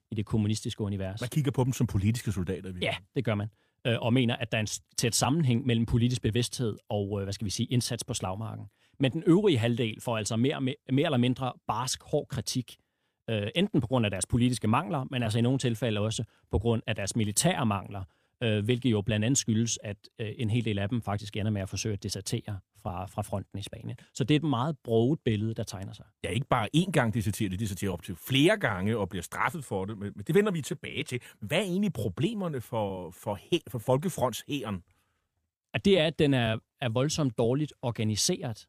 i det kommunistiske univers. Man kigger på dem som politiske soldater. Ja, det gør man og mener, at der er en tæt sammenhæng mellem politisk bevidsthed og, hvad skal vi sige, indsats på slagmarken. Men den øvrige halvdel får altså mere, mere eller mindre barsk hård kritik, enten på grund af deres politiske mangler, men altså i nogle tilfælde også på grund af deres militære mangler, Hvilket jo blandt andet skyldes, at en hel del af dem faktisk ender med at forsøge at dissertere fra, fra Fronten i Spanien. Så det er et meget brugt billede, der tegner sig. Ja, ikke bare én gang dissertere det, dissertere op til flere gange og bliver straffet for det, men det vender vi tilbage til. Hvad er egentlig problemerne for, for, for, for Folkefronts-herren? At det er, at den er, er voldsomt dårligt organiseret